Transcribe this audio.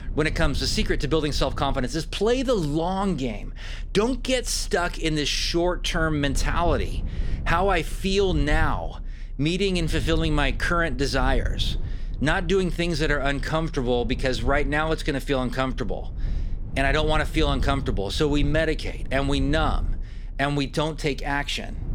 When it comes the secret to building self-confidence is play the long game. Don't get stuck in this short-term mentality, how I feel now, meeting and fulfilling my current desires, not doing things that are uncomfortable because right now it's going to feel uncomfortable. and I don't want to feel uncomfortable. So we medicate and we numb and we don't take action